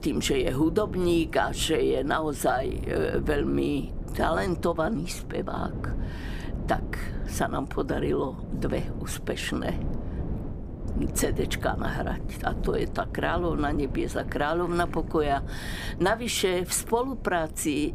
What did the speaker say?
tým, že je hudobník a že je naozaj veľmi talentovaný spevák, tak sa nám podarilo dve úspešné. CDčka nahrať. A to je tá kráľovna nebie za kráľovna pokoja. Navyše v spolupráci